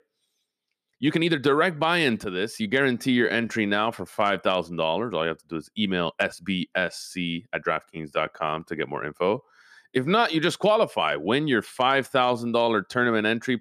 You can either direct buy into this, you guarantee your entry now for $5,000. All you have to do is email sbsc at draftkings.com to get more info. If not, you just qualify, win your $5,000 tournament entry